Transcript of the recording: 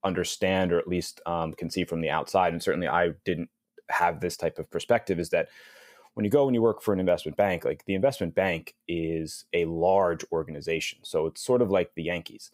understand or at least um, can see from the outside and certainly i didn't have this type of perspective is that when you go and you work for an investment bank like the investment bank is a large organization so it's sort of like the yankees